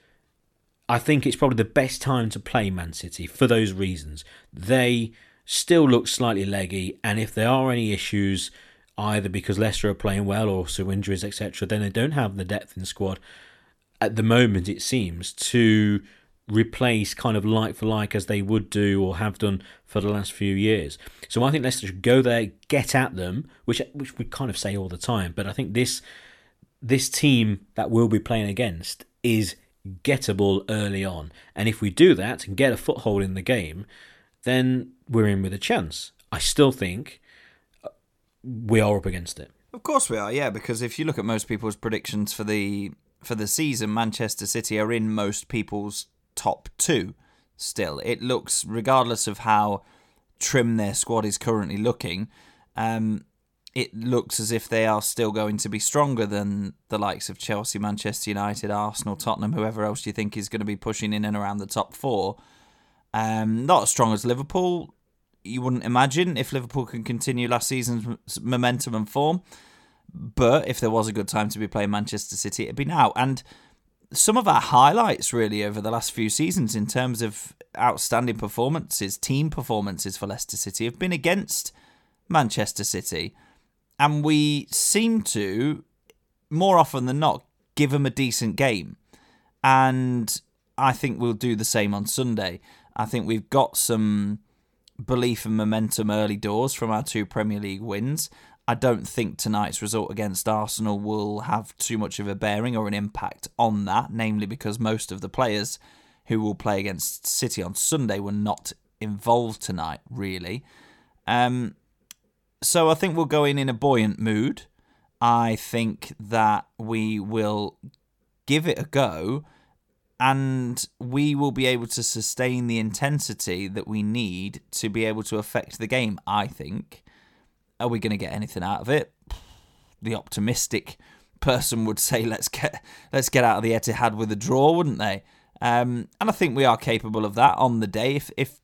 I think it's probably the best time to play Man City for those reasons. They still look slightly leggy, and if there are any issues, either because Leicester are playing well or some injuries, etc., then they don't have the depth in the squad at the moment. It seems to replace kind of like for like as they would do or have done for the last few years. So I think Leicester should go there, get at them, which which we kind of say all the time. But I think this this team that we'll be playing against is gettable early on and if we do that and get a foothold in the game then we're in with a chance i still think we are up against it of course we are yeah because if you look at most people's predictions for the for the season manchester city are in most people's top 2 still it looks regardless of how trim their squad is currently looking um it looks as if they are still going to be stronger than the likes of Chelsea, Manchester United, Arsenal, Tottenham, whoever else you think is going to be pushing in and around the top four. Um, not as strong as Liverpool, you wouldn't imagine, if Liverpool can continue last season's momentum and form. But if there was a good time to be playing Manchester City, it'd be now. And some of our highlights, really, over the last few seasons, in terms of outstanding performances, team performances for Leicester City, have been against Manchester City. And we seem to, more often than not, give them a decent game. And I think we'll do the same on Sunday. I think we've got some belief and momentum early doors from our two Premier League wins. I don't think tonight's result against Arsenal will have too much of a bearing or an impact on that, namely because most of the players who will play against City on Sunday were not involved tonight, really. Um,. So I think we'll go in in a buoyant mood. I think that we will give it a go, and we will be able to sustain the intensity that we need to be able to affect the game. I think. Are we going to get anything out of it? The optimistic person would say, "Let's get let's get out of the Etihad with a draw, wouldn't they?" Um, and I think we are capable of that on the day if if